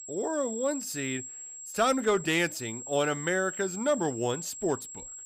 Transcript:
or a one seed it's time to go dancing on america's number one sports book